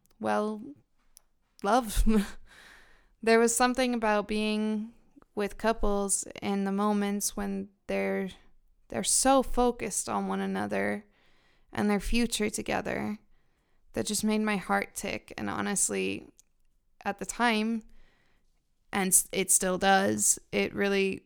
well, love. there was something about being with couples in the moments when they're they're so focused on one another and their future together that just made my heart tick and honestly at the time and it still does it really